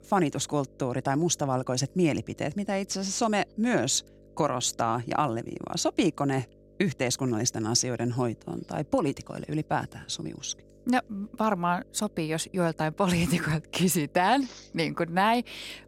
fanituskulttuuri tai mustavalkoiset mielipiteet, mitä itse asiassa some myös korostaa ja alleviivaa? Sopiiko ne yhteiskunnallisten asioiden hoitoon tai poliitikoille ylipäätään, Sumi Uski? No varmaan sopii, jos joiltain poliitikoilta kysytään, niin kuin näin,